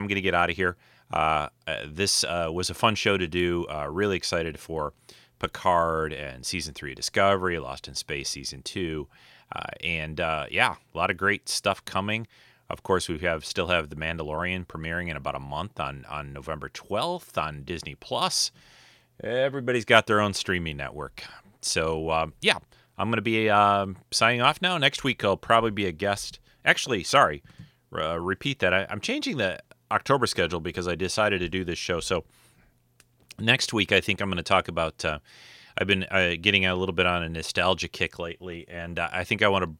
gonna get out of here. Uh, this uh, was a fun show to do. Uh, really excited for. Picard and season three of Discovery, Lost in Space season two, uh, and uh, yeah, a lot of great stuff coming. Of course, we have still have the Mandalorian premiering in about a month on on November twelfth on Disney Plus. Everybody's got their own streaming network, so uh, yeah, I'm gonna be uh, signing off now. Next week I'll probably be a guest. Actually, sorry, uh, repeat that. I, I'm changing the October schedule because I decided to do this show. So. Next week, I think I'm going to talk about. Uh, I've been uh, getting a little bit on a nostalgia kick lately, and uh, I think I want to